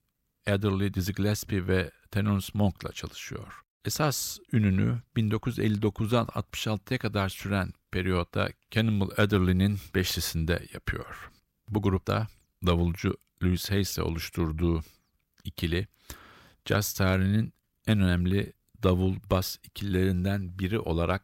Adderley, Dizzy Gillespie ve Tenon Monk'la çalışıyor. Esas ününü 1959'dan 66'ya kadar süren periyotta Cannibal Adderley'nin beşlisinde yapıyor. Bu grupta davulcu Louis Hayes oluşturduğu ikili jazz tarihinin en önemli davul bas ikililerinden biri